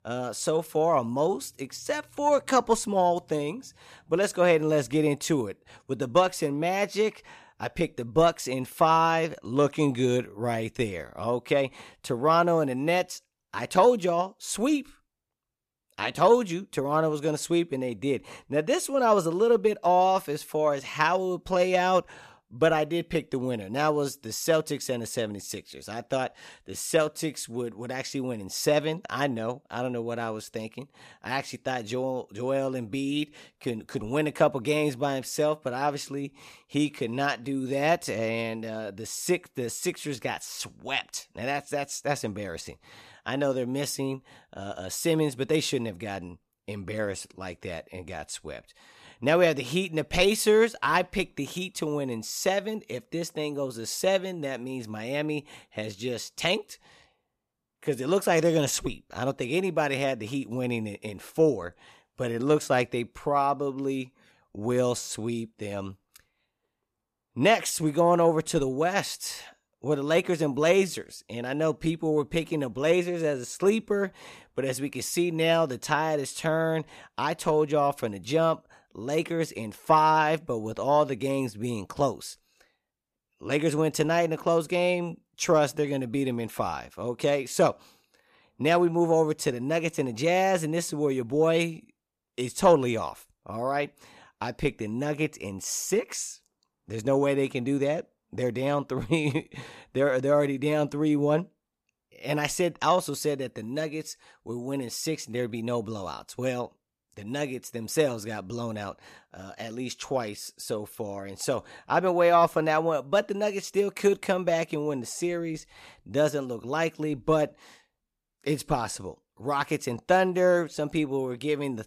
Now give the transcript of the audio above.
uh so far most except for a couple small things but let's go ahead and let's get into it with the bucks and magic i picked the bucks in five looking good right there okay toronto and the nets i told y'all sweep i told you toronto was going to sweep and they did now this one i was a little bit off as far as how it would play out but i did pick the winner and that was the celtics and the 76ers i thought the celtics would, would actually win in seven i know i don't know what i was thinking i actually thought joel joel Embiid could could win a couple games by himself but obviously he could not do that and uh, the six the sixers got swept now that's that's that's embarrassing i know they're missing uh, simmons but they shouldn't have gotten Embarrassed like that and got swept. Now we have the Heat and the Pacers. I picked the Heat to win in seven. If this thing goes to seven, that means Miami has just tanked because it looks like they're going to sweep. I don't think anybody had the Heat winning in four, but it looks like they probably will sweep them. Next, we're going over to the West well the lakers and blazers and i know people were picking the blazers as a sleeper but as we can see now the tide has turned i told y'all from the jump lakers in five but with all the games being close lakers win tonight in a close game trust they're gonna beat them in five okay so now we move over to the nuggets and the jazz and this is where your boy is totally off all right i picked the nuggets in six there's no way they can do that they're down three, they're, they're already down three one, and I said I also said that the nuggets were winning six and there'd be no blowouts. Well, the nuggets themselves got blown out uh, at least twice so far, and so I've been way off on that one, but the nuggets still could come back and win the series doesn't look likely, but it's possible. Rockets and Thunder, some people were giving the